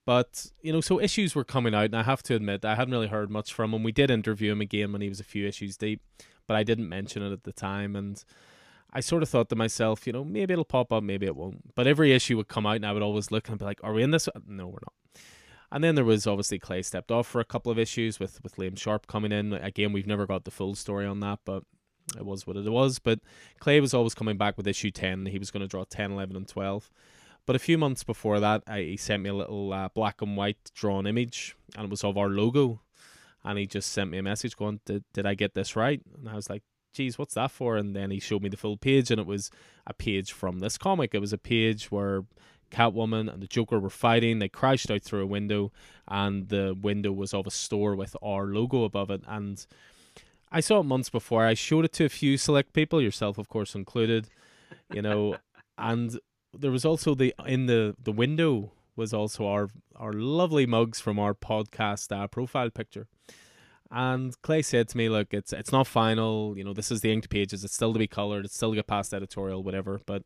But, you know, so issues were coming out, and I have to admit, I hadn't really heard much from him. We did interview him again when he was a few issues deep, but I didn't mention it at the time. And. I sort of thought to myself, you know, maybe it'll pop up, maybe it won't. But every issue would come out and I would always look and I'd be like, are we in this? No, we're not. And then there was obviously Clay stepped off for a couple of issues with with Liam Sharp coming in. Again, we've never got the full story on that, but it was what it was. But Clay was always coming back with issue 10, and he was going to draw 10, 11, and 12. But a few months before that, I, he sent me a little uh, black and white drawn image and it was of our logo, and he just sent me a message going, "Did, did I get this right?" And I was like, Geez, what's that for? And then he showed me the full page, and it was a page from this comic. It was a page where Catwoman and the Joker were fighting. They crashed out through a window, and the window was of a store with our logo above it. And I saw it months before. I showed it to a few select people, yourself of course included, you know. and there was also the in the, the window was also our our lovely mugs from our podcast uh, profile picture and clay said to me look it's it's not final you know this is the inked pages it's still to be colored it's still to get past editorial whatever but